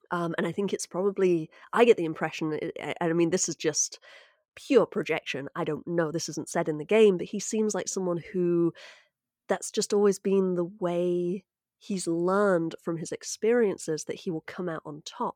Um, and I think it's probably, I get the impression, I, I mean, this is just pure projection. I don't know. This isn't said in the game, but he seems like someone who that's just always been the way he's learned from his experiences that he will come out on